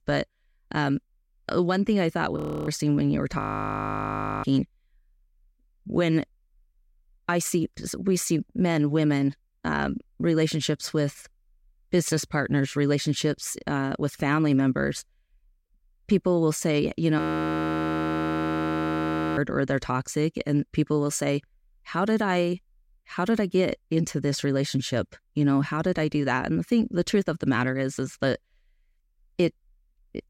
but um, one thing i thought was interesting when you were talking making when i see we see men women um, relationships with business partners relationships uh, with family members people will say you know hard or they're toxic and people will say how did i how did i get into this relationship you know how did i do that and i think the truth of the matter is is that it,